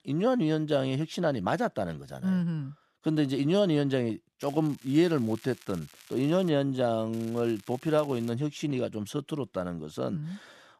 인연위원장의 혁신안이 맞았다는 거잖아요. 음흠. 근데 이제 인연위원장이 조금 이해를 못했던 또 인연위원장을 보필하고 있는 혁신위가 좀 서툴렀다는 것은 음.